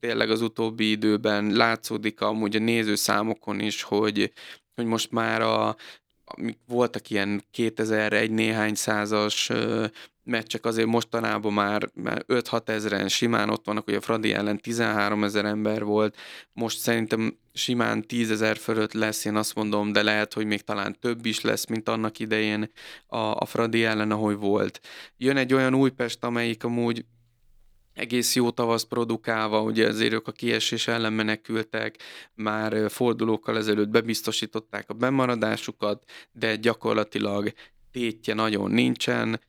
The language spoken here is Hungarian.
tényleg az utóbbi időben látszódik amúgy a nézőszámokon is, hogy, hogy most már a, voltak ilyen 2001 néhány százas meccsek, mert azért mostanában már 5-6 ezeren simán ott vannak, hogy a Fradi ellen 13 ezer ember volt, most szerintem simán tízezer fölött lesz, én azt mondom, de lehet, hogy még talán több is lesz, mint annak idején a, a Fradi ellen, ahogy volt. Jön egy olyan Újpest, amelyik amúgy egész jó tavasz produkálva, ugye azért ők a kiesés ellen menekültek, már fordulókkal ezelőtt bebiztosították a bemaradásukat, de gyakorlatilag tétje nagyon nincsen,